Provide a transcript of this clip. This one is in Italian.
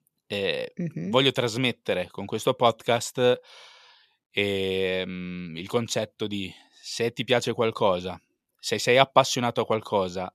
eh, mm-hmm. voglio trasmettere con questo podcast... E, um, il concetto di se ti piace qualcosa, se sei appassionato a qualcosa